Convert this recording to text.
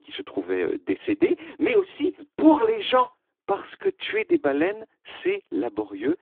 qui se trouvaient euh, décédées, mais aussi pour les gens. Parce que tuer des baleines, c'est laborieux